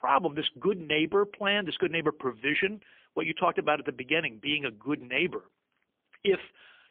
this good neighbor plan, this good neighbor provision, what you talked about at the beginning, being a good neighbor. If